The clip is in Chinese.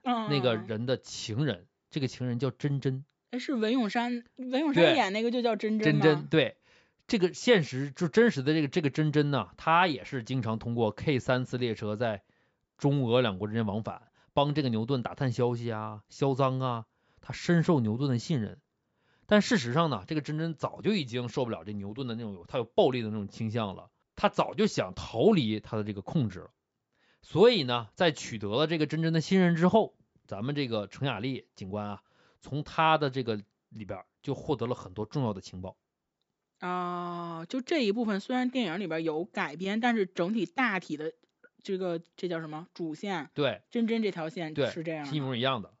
那个人的情人，这个情人叫真真，哎，是文咏珊，文咏珊演那个就叫真珍真珍,珍,珍，对。这个现实就真实的这个这个真真呢，他也是经常通过 K 三次列车在中俄两国之间往返，帮这个牛顿打探消息啊，销赃啊。他深受牛顿的信任，但事实上呢，这个真真早就已经受不了这牛顿的那种，他有暴力的那种倾向了，他早就想逃离他的这个控制了。所以呢，在取得了这个真真的信任之后，咱们这个程亚丽警官啊，从他的这个里边就获得了很多重要的情报。啊、uh,，就这一部分虽然电影里边有改编，但是整体大体的这个这叫什么主线？对，真真这条线对是这样，一模一样的